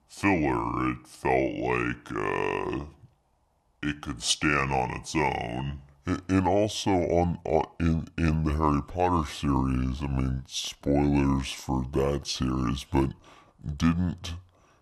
filler it felt like uh it could stand on its own and also on, on in in the harry potter series i mean spoilers for that series but didn't